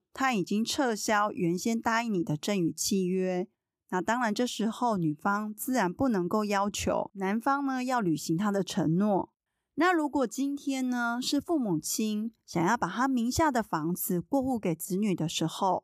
他已经撤销原先答应你的赠与契约。那当然，这时候女方自然不能够要求男方呢要履行他的承诺。那如果今天呢是父母亲想要把他名下的房子过户给子女的时候